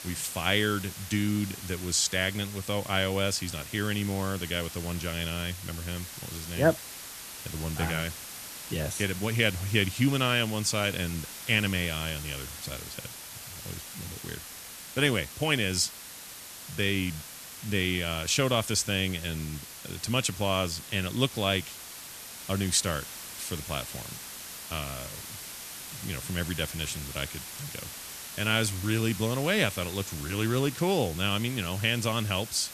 We fired dude that was stagnant with iOS. He's not here anymore. The guy with the one giant eye. Remember him? What was his name? Yep. He had the one big uh, eye. Yes. He had, he had he had human eye on one side and anime eye on the other side of his head. Always a little bit weird. But anyway, point is, they. They uh, showed off this thing and uh, to much applause, and it looked like a new start for the platform, Uh, you know, from every definition that I could think of. And I was really blown away. I thought it looked really, really cool. Now, I mean, you know, hands on helps.